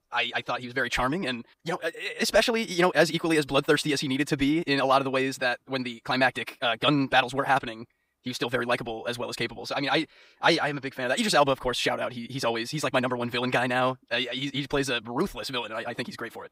I, I thought he was very charming, and. You know, especially, you know, as equally as bloodthirsty as he needed to be in a lot of the ways that when the climactic uh, gun battles were happening, he was still very likable as well as capable. So, I mean, I, I, I am a big fan of that. Idris Alba, of course, shout out. He, he's always, he's like my number one villain guy now. Uh, he, he plays a ruthless villain, and I, I think he's great for it.